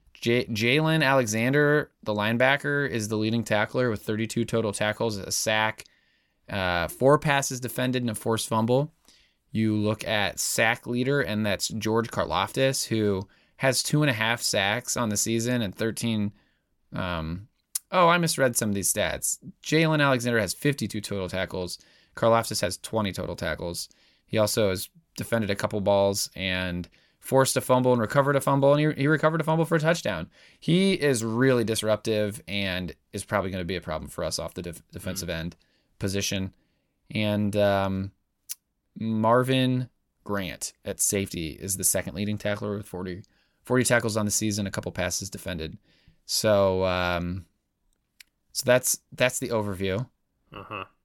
J- Jalen Alexander, the linebacker, is the leading tackler with 32 total tackles, a sack, uh, four passes defended, and a forced fumble. You look at sack leader, and that's George Karloftis, who has two and a half sacks on the season and 13. Um, oh, I misread some of these stats. Jalen Alexander has 52 total tackles. Karloftis has 20 total tackles. He also has defended a couple balls and forced a fumble and recovered a fumble, and he, he recovered a fumble for a touchdown. He is really disruptive and is probably going to be a problem for us off the def- defensive mm-hmm. end position. And, um, Marvin Grant at safety is the second leading tackler with 40, 40 tackles on the season, a couple passes defended. So, um, so that's that's the overview. Uh-huh. Uh